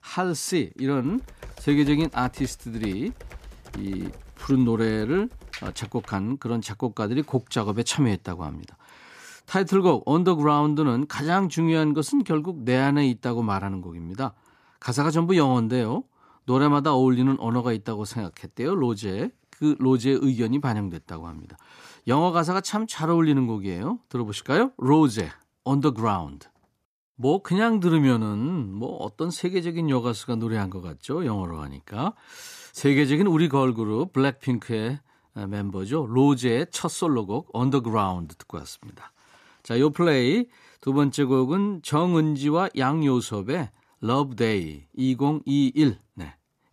할씨 이런 세계적인 아티스트들이 이 푸른 노래를 작곡한 그런 작곡가들이 곡 작업에 참여했다고 합니다. 타이틀곡 'On the Ground'는 가장 중요한 것은 결국 내 안에 있다고 말하는 곡입니다. 가사가 전부 영어인데요. 노래마다 어울리는 언어가 있다고 생각했대요. 로제, 그 로제의 의견이 반영됐다고 합니다. 영어 가사가 참잘 어울리는 곡이에요. 들어보실까요? 로제, 'On the Ground' 뭐 그냥 들으면은 뭐 어떤 세계적인 여가수가 노래한 것 같죠? 영어로 하니까. 세계적인 우리 걸그룹 블랙핑크의 멤버죠. 로제의 첫 솔로곡, 언더그라운드 듣고 왔습니다. 자, 요 플레이. 두 번째 곡은 정은지와 양요섭의 러브데이 2021. 네.